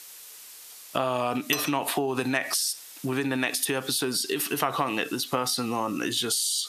um, if not for the next, within the next two episodes, if, if I can't get this person on, it's just,